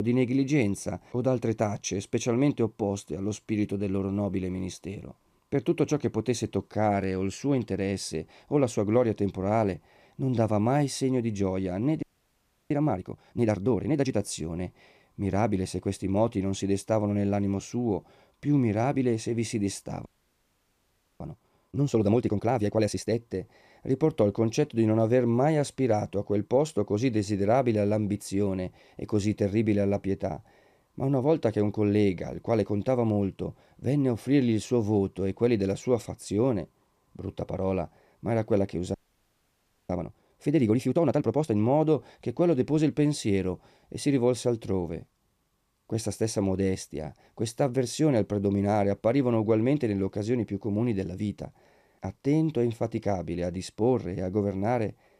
di negligenza o d'altre tacce, specialmente opposte allo spirito del loro nobile ministero. Per tutto ciò che potesse toccare, o il suo interesse, o la sua gloria temporale. Non dava mai segno di gioia, né di rammarico, né d'ardore, né d'agitazione. Mirabile se questi moti non si destavano nell'animo suo, più mirabile se vi si destavano. Non solo da molti conclavi ai quali assistette, riportò il concetto di non aver mai aspirato a quel posto così desiderabile all'ambizione e così terribile alla pietà, ma una volta che un collega, al quale contava molto, venne a offrirgli il suo voto e quelli della sua fazione brutta parola, ma era quella che usavano. Federigo rifiutò una tal proposta in modo che quello depose il pensiero e si rivolse altrove. Questa stessa modestia, questa avversione al predominare, apparivano ugualmente nelle occasioni più comuni della vita. Attento e infaticabile a disporre e a governare